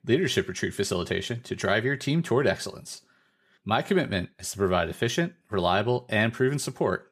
leadership retreat facilitation to drive your team toward excellence. My commitment is to provide efficient, reliable, and proven support,